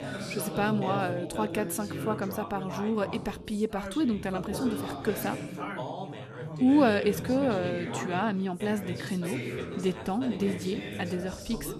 je sais pas moi, 3 4 5 fois comme ça par jour éparpillé partout et donc tu as l'impression de faire que ça ou est-ce que euh, tu as mis en place des créneaux, des temps dédiés à des heures fixes